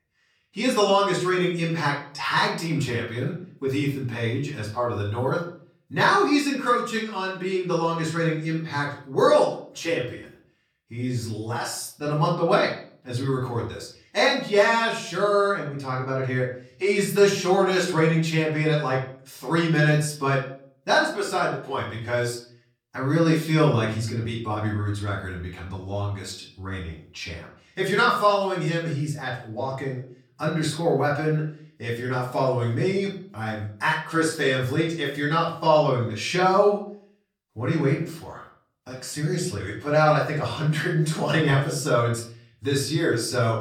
He is the longest reigning Impact tag team champion with Ethan Page as part of the North now he's encroaching on being the longest reigning impact world champion he's less than a month away as we record this and yeah sure and we talk about it here he's the shortest reigning champion at like three minutes but that is beside the point because i really feel like he's going to beat bobby rood's record and become the longest reigning champ if you're not following him he's at walking underscore weapon if you're not following me i'm at chris van Vliet. if you're not following the show what are you waiting for like seriously we've put out i think 120 episodes this year so